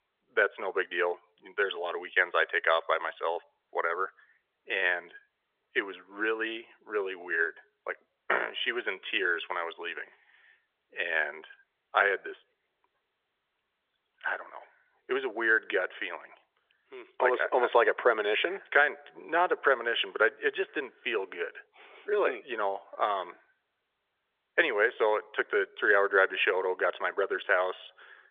that's no big deal. There's a lot of weekends I take off by myself, whatever. And it was really, really weird. Like she was in tears when I was leaving, and I had this I don't know, it was a weird gut feeling. Hmm. Almost like, almost I, I, like a premonition. Kind not a premonition, but I, it just didn't feel good. Really? You know. Um anyway, so it took the three hour drive to all got to my brother's house,